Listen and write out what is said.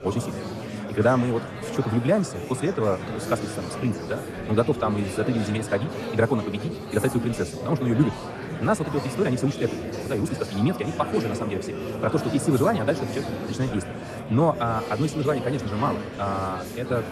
очень сильно. И когда мы вот в что-то влюбляемся, после этого, как вот в сказки сам, с принцем, да, он готов там из-за 3-9 земель сходить, и дракона победить, и достать свою принцессу. Потому что он ее любит, нас вот эти вот истории, они все учат этому. Как бы, да, и русские сказки, и немецкие, они похожи на самом деле все. Про то, что тут есть сила желания, а дальше этот человек начинает действовать. Но а, одной силы желания, конечно же, мало. А, это,